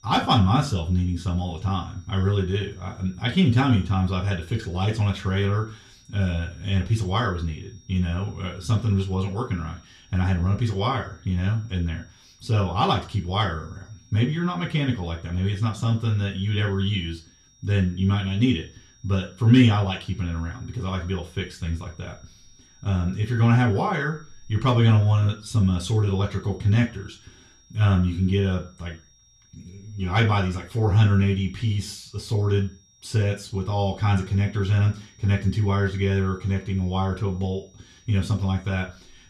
i find myself needing some all the time i really do i, I can't even tell you how many times i've had to fix lights on a trailer uh, and a piece of wire was needed, you know, uh, something just wasn't working right. And I had to run a piece of wire, you know, in there. So I like to keep wire around. Maybe you're not mechanical like that. Maybe it's not something that you'd ever use, then you might not need it. But for me, I like keeping it around because I like to be able to fix things like that. Um, if you're going to have wire, you're probably going to want some assorted electrical connectors. Um, you can get a, like, you know, I buy these like 480 piece assorted sets with all kinds of connectors in them connecting two wires together or connecting a wire to a bolt, you know, something like that.